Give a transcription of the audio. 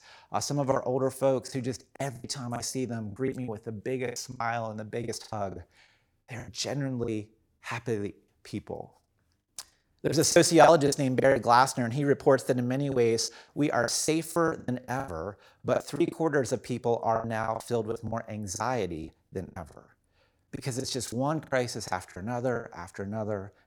uh, some of our older folks who just every time I see them greet me with the biggest smile and the biggest hug. They're generally happy people. There's a sociologist named Barry Glassner, and he reports that in many ways we are safer than ever, but three quarters of people are now filled with more anxiety than ever because it's just one crisis after another, after another,